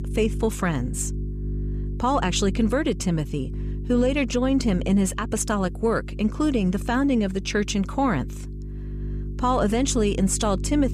faithful friends. Paul actually converted Timothy, who later joined him in his apostolic work, including the founding of the church in Corinth. Paul eventually installed